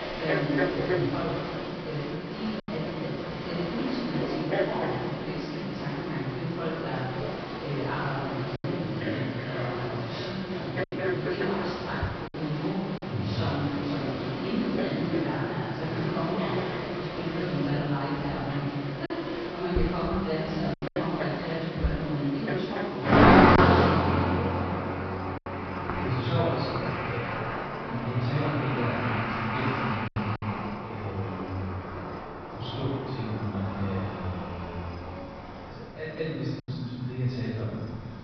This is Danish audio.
øh, eller sådan nogle folk fordi at, at den ultimative form for fleksible tankegang det er jo folk der øh, arbejder med kvantemekanik og, og fysik og sådan noget ting fordi det er jo abstrakt på et niveau mm. som, som som intet andet i verden er så, så kan man komme og, og spille på sin balalaika og man kan og man kan komme og danse og man kan komme og være kreativ på alle måder men det er jo topmålet af kreativitet i min bog. Det er så sjovt også at at man kan jo tale om den der intelligens som man kan Øhm, forstå ting, og man kan. Øh, altså alt, alt det, som, som, som det, jeg talte om.